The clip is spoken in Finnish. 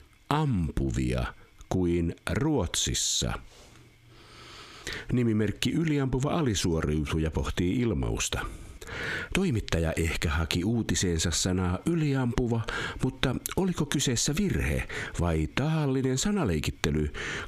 ampuvia kuin Ruotsissa. Nimimerkki yliampuva alisuoriutuja pohtii ilmausta. Toimittaja ehkä haki uutiseensa sanaa yliampuva, mutta oliko kyseessä virhe vai tahallinen sanaleikittely,